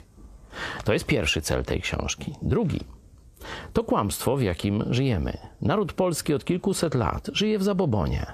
To jest pierwszy cel tej książki. Drugi to kłamstwo, w jakim żyjemy. Naród polski od kilkuset lat żyje w zabobonie.